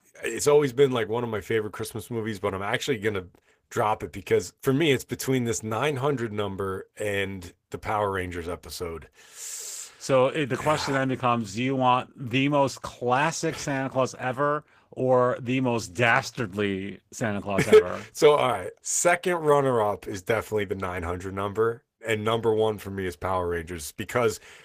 it's always been like one of my favorite Christmas movies, but I'm actually gonna drop it because for me, it's between this 900 number and the Power Rangers episode. So it, the question yeah. then becomes: Do you want the most classic Santa Claus ever? Or the most dastardly Santa Claus ever. so, all right. Second runner up is definitely the 900 number. And number one for me is Power Rangers because